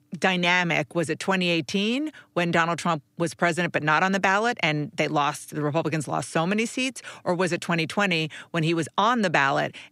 dynamic was it 2018 when Donald Trump was president but not on the ballot and they lost the republicans lost so many seats or was it 2020 when he was on the ballot